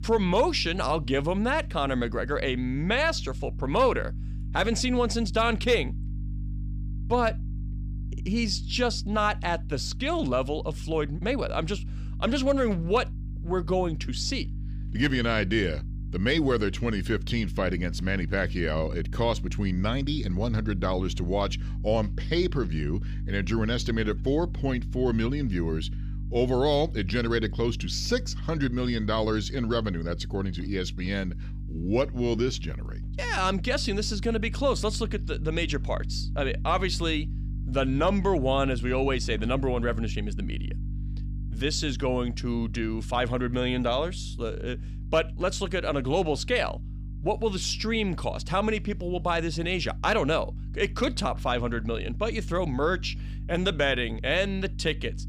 promotion, I'll give him that Conor McGregor, a masterful promoter. Haven't seen one since Don King. But he's just not at the skill level of Floyd Mayweather. I'm just I'm just wondering what we're going to see. To give you an idea, the Mayweather 2015 fight against Manny Pacquiao, it cost between ninety and one hundred dollars to watch on pay-per-view, and it drew an estimated four point four million viewers. Overall, it generated close to six hundred million dollars in revenue. That's according to ESPN. What will this generate? Yeah, I'm guessing this is gonna be close. Let's look at the, the major parts. I mean, obviously, the number one, as we always say, the number one revenue stream is the media this is going to do 500 million dollars uh, but let's look at on a global scale what will the stream cost how many people will buy this in asia i don't know it could top 500 million but you throw merch and the betting and the tickets